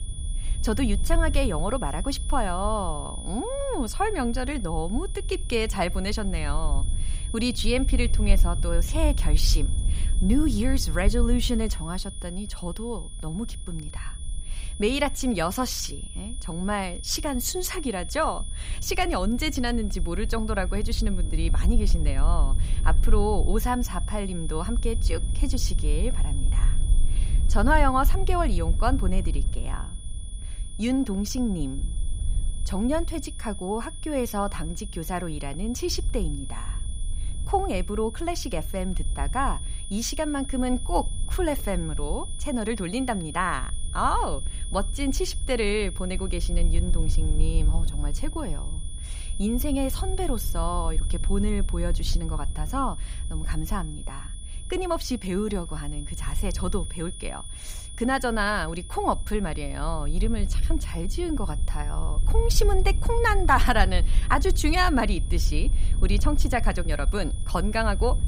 저도 유창하게 영어로 말하고 싶어요 음설 명절을 너무 뜻깊게 잘 보내셨네요 우리 GMP를 통해서 또새 결심 New Year's Resolution을 정하셨다니 저도 너무 기쁩니다 매일 아침 6시. 정말 시간 순삭이라죠? 시간이 언제 지났는지 모를 정도라고 해주시는 분들이 많이 계신데요. 앞으로 5348님도 함께 쭉 해주시길 바랍니다. 전화영어 3개월 이용권 보내드릴게요. 윤동식님. 정년퇴직하고 학교에서 당직교사로 일하는 70대입니다. 콩앱으로 클래식 FM 듣다가 이 시간만큼은 꼭쿨 FM으로 채널을 돌린답니다. 아우 oh, 멋진 70대를 보내고 계시는 윤 동식님, 어 oh, 정말 최고예요. 인생의 선배로서 이렇게 본을 보여주시는 것 같아서 너무 감사합니다. 끊임없이 배우려고 하는 그 자세, 저도 배울게요. 그나저나, 우리 콩 어플 말이에요. 이름을 참잘 지은 것 같아요. 콩 심은데 콩난다. 라는 아주 중요한 말이 있듯이, 우리 청취자 가족 여러분, 건강하고